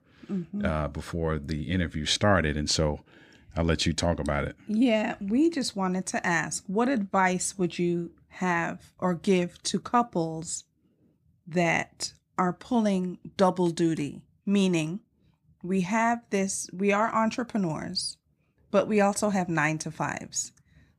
uh, before the interview started and so i'll let you talk about it yeah we just wanted to ask what advice would you have or give to couples that are pulling double duty meaning we have this we are entrepreneurs but we also have nine to fives